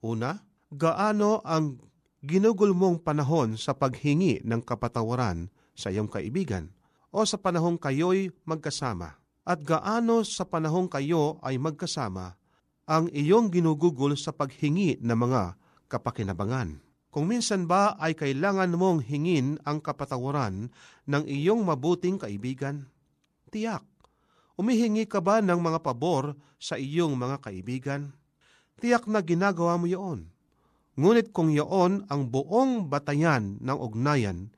Una, gaano ang ginugol mong panahon sa paghingi ng kapatawaran sa iyong kaibigan o sa panahong kayo'y magkasama? At gaano sa panahong kayo ay magkasama ang iyong ginugugol sa paghingi ng mga kapakinabangan. Kung minsan ba ay kailangan mong hingin ang kapatawaran ng iyong mabuting kaibigan? Tiyak. Umihingi ka ba ng mga pabor sa iyong mga kaibigan? Tiyak na ginagawa mo 'yon. Ngunit kung 'yon ang buong batayan ng ugnayan,